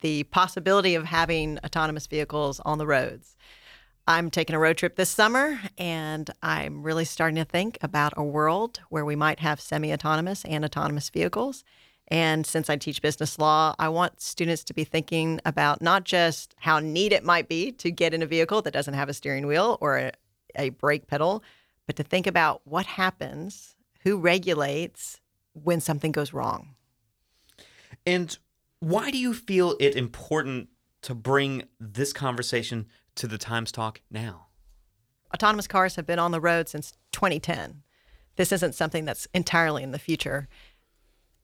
the possibility of having autonomous vehicles on the roads. I'm taking a road trip this summer, and I'm really starting to think about a world where we might have semi autonomous and autonomous vehicles. And since I teach business law, I want students to be thinking about not just how neat it might be to get in a vehicle that doesn't have a steering wheel or a, a brake pedal, but to think about what happens, who regulates when something goes wrong. And why do you feel it important to bring this conversation to the Times Talk now? Autonomous cars have been on the road since 2010, this isn't something that's entirely in the future.